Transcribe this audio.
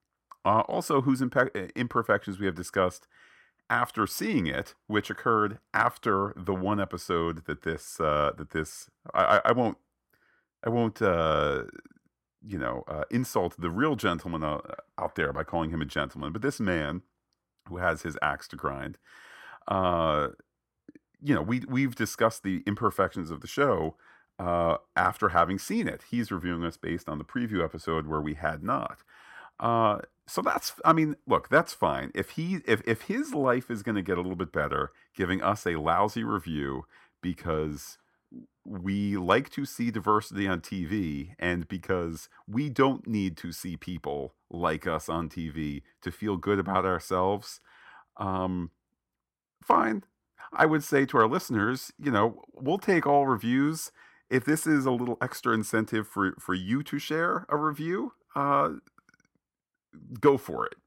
Uh, also, whose imperfections we have discussed after seeing it, which occurred after the one episode that this uh, that this I, I won't I won't uh, you know uh, insult the real gentleman out there by calling him a gentleman, but this man who has his axe to grind, uh, you know we we've discussed the imperfections of the show uh, after having seen it. He's reviewing us based on the preview episode where we had not. Uh, so that's I mean, look, that's fine. If he if, if his life is gonna get a little bit better, giving us a lousy review because we like to see diversity on TV and because we don't need to see people like us on TV to feel good about ourselves. Um fine. I would say to our listeners, you know, we'll take all reviews. If this is a little extra incentive for for you to share a review, uh Go for it,